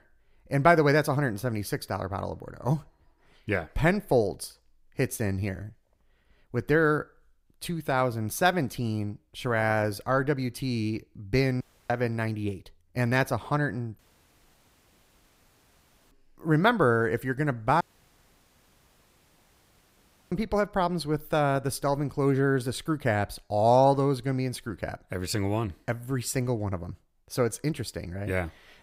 And by the way, that's a hundred and seventy-six dollar bottle of Bordeaux. Yeah, Penfolds hits in here with their two thousand seventeen Shiraz RWT Bin seven ninety eight, and that's a hundred and remember, if you're gonna buy some people have problems with uh, the stealth enclosures, the screw caps. All those are going to be in screw cap. Every single one. Every single one of them. So it's interesting, right? Yeah.